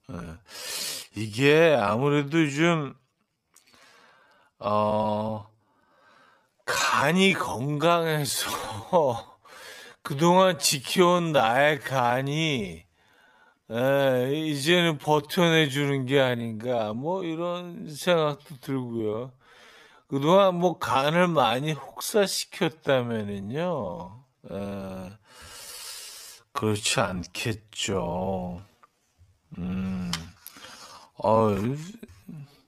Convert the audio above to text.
이게 아무래도 좀어 간이 건강해서 그 동안 지켜온 나의 간이 예, 이제는 버텨내주는 게 아닌가 뭐 이런 생각도 들고요. 그 동안 뭐 간을 많이 혹사시켰다면은요, 예, 그렇지 않겠죠. 음, 아. 어,